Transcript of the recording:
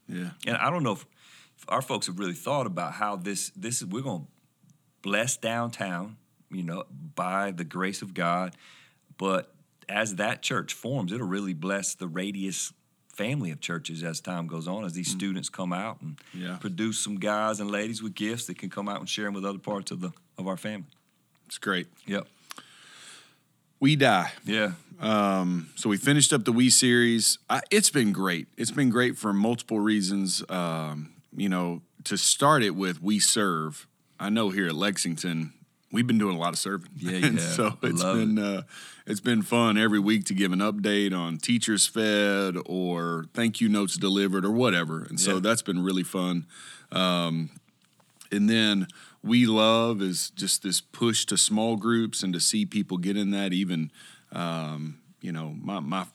Yeah. And I don't know if our folks have really thought about how this this is we're going to bless downtown, you know, by the grace of God, but as that church forms, it'll really bless the radius family of churches as time goes on as these mm-hmm. students come out and yeah. produce some guys and ladies with gifts that can come out and share them with other parts of the of our family. It's great. Yep. We die, yeah. Um, so we finished up the Wii series. I, it's been great. It's been great for multiple reasons. Um, you know, to start it with, we serve. I know here at Lexington, we've been doing a lot of serving. Yeah, and yeah. So it's I love been it. uh, it's been fun every week to give an update on teachers fed or thank you notes delivered or whatever. And so yeah. that's been really fun. Um, and then we love is just this push to small groups and to see people get in that even um, you know my, my